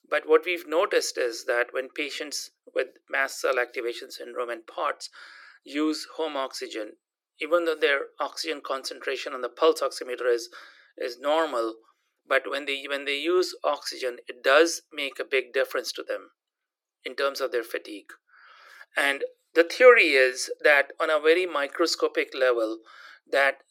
but what we've noticed is that when patients with mass cell activation syndrome and POTS use home oxygen even though their oxygen concentration on the pulse oximeter is, is normal but when they when they use oxygen it does make a big difference to them in terms of their fatigue and the theory is that on a very microscopic level that